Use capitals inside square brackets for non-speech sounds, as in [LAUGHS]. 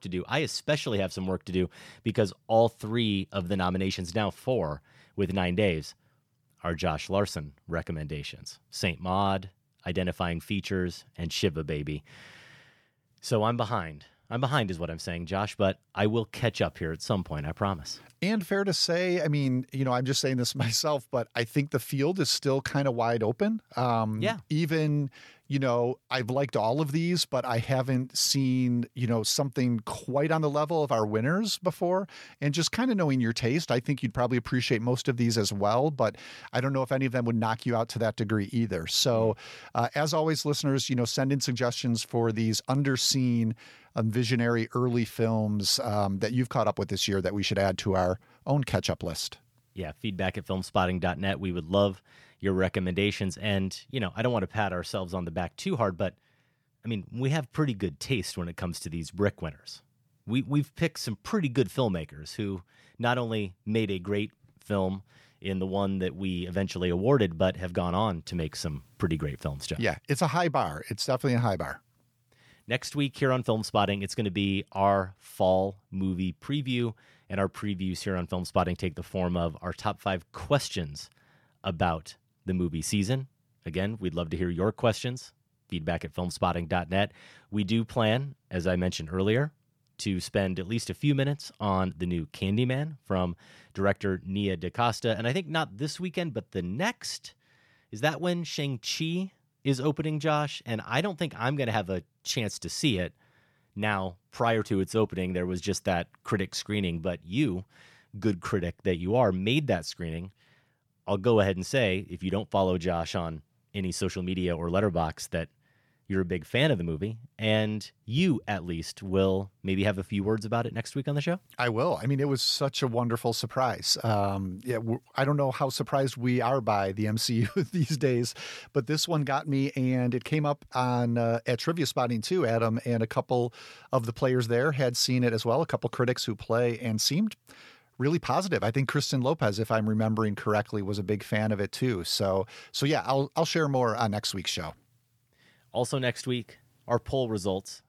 to do. I especially have some work to do because all three of the nominations now, four with nine days are Josh Larson recommendations St. Maude, Identifying Features, and Shiva Baby. So I'm behind. I'm behind, is what I'm saying, Josh, but I will catch up here at some point, I promise. And fair to say, I mean, you know, I'm just saying this myself, but I think the field is still kind of wide open. Um, yeah. Even you know i've liked all of these but i haven't seen you know something quite on the level of our winners before and just kind of knowing your taste i think you'd probably appreciate most of these as well but i don't know if any of them would knock you out to that degree either so uh, as always listeners you know send in suggestions for these underseen um, visionary early films um, that you've caught up with this year that we should add to our own catch up list yeah feedback at filmspotting.net we would love your recommendations. And, you know, I don't want to pat ourselves on the back too hard, but I mean, we have pretty good taste when it comes to these brick winners. We, we've picked some pretty good filmmakers who not only made a great film in the one that we eventually awarded, but have gone on to make some pretty great films, too. Yeah, it's a high bar. It's definitely a high bar. Next week here on Film Spotting, it's going to be our fall movie preview. And our previews here on Film Spotting take the form of our top five questions about. The movie season. Again, we'd love to hear your questions. Feedback at filmspotting.net. We do plan, as I mentioned earlier, to spend at least a few minutes on the new Candyman from director Nia DaCosta. And I think not this weekend, but the next. Is that when Shang-Chi is opening, Josh? And I don't think I'm going to have a chance to see it now. Prior to its opening, there was just that critic screening, but you, good critic that you are, made that screening. I'll go ahead and say if you don't follow Josh on any social media or Letterbox, that you're a big fan of the movie, and you at least will maybe have a few words about it next week on the show. I will. I mean, it was such a wonderful surprise. Um, yeah, we're, I don't know how surprised we are by the MCU [LAUGHS] these days, but this one got me, and it came up on uh, at trivia spotting too. Adam and a couple of the players there had seen it as well. A couple critics who play and seemed really positive. I think Kristen Lopez, if I'm remembering correctly, was a big fan of it too. So, so yeah, I'll I'll share more on next week's show. Also next week, our poll results.